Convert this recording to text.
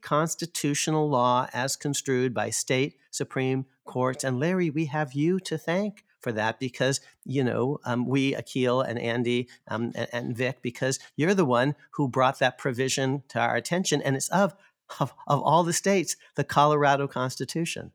constitutional law as construed by state supreme courts. and larry, we have you to thank for that because, you know, um, we, akil and andy, um, and, and vic, because you're the one who brought that provision to our attention. and it's of, of, of all the states, the colorado constitution.